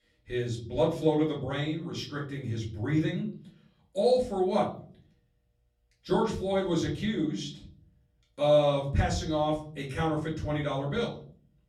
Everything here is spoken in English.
his blood flow to the brain, restricting his breathing. All for what? George Floyd was accused of passing off a counterfeit $20 bill.